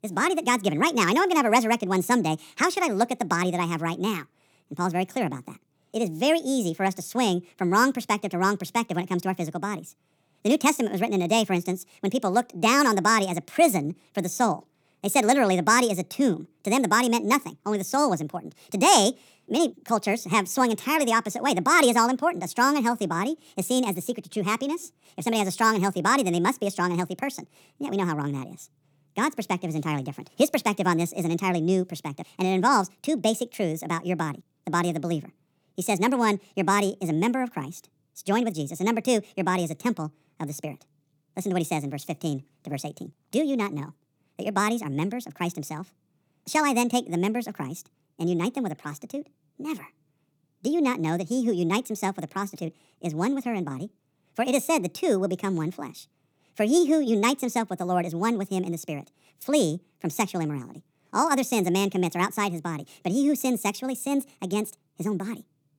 This body that God's given right now, I know I'm going to have a resurrected one someday. How should I look at the body that I have right now? And Paul's very clear about that. It is very easy for us to swing from wrong perspective to wrong perspective when it comes to our physical bodies. The New Testament was written in a day, for instance, when people looked down on the body as a prison for the soul. They said literally, the body is a tomb. To them, the body meant nothing, only the soul was important. Today, Many cultures have swung entirely the opposite way. The body is all important. A strong and healthy body is seen as the secret to true happiness. If somebody has a strong and healthy body, then they must be a strong and healthy person. Yet yeah, we know how wrong that is. God's perspective is entirely different. His perspective on this is an entirely new perspective, and it involves two basic truths about your body, the body of the believer. He says, number one, your body is a member of Christ. It's joined with Jesus. And number two, your body is a temple of the Spirit. Listen to what he says in verse 15 to verse 18. Do you not know that your bodies are members of Christ himself? Shall I then take the members of Christ and unite them with a prostitute? Never. Do you not know that he who unites himself with a prostitute is one with her in body? For it is said the two will become one flesh. For he who unites himself with the Lord is one with him in the spirit. Flee from sexual immorality. All other sins a man commits are outside his body, but he who sins sexually sins against his own body.